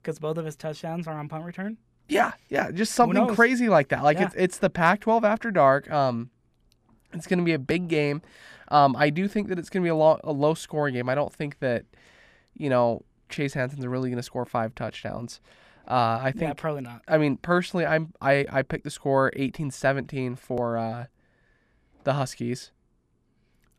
because both of his touchdowns are on punt return yeah yeah just something crazy like that like yeah. it's, it's the pac-12 after dark um it's gonna be a big game um i do think that it's gonna be a, lo- a low scoring game i don't think that you know Chase Hansen's really going to score five touchdowns. Uh, I think yeah, probably not. I mean, personally, I'm I, I picked the score 18-17 for uh, the Huskies.